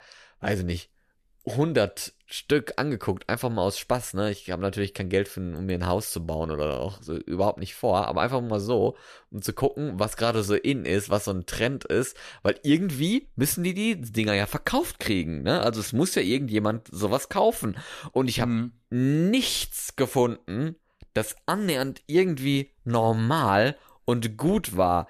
weiß also nicht, 100 Stück angeguckt, einfach mal aus Spaß, ne? Ich habe natürlich kein Geld für um mir ein Haus zu bauen oder auch so überhaupt nicht vor, aber einfach mal so um zu gucken, was gerade so in ist, was so ein Trend ist, weil irgendwie müssen die die Dinger ja verkauft kriegen, ne? Also es muss ja irgendjemand sowas kaufen und ich habe mm. nichts gefunden, das annähernd irgendwie normal und gut war.